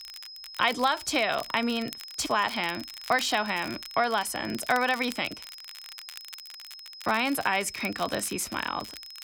I'd love to. I mean, to flat him or show him or lessons or whatever you think ryan's eyes crinkled as he smiled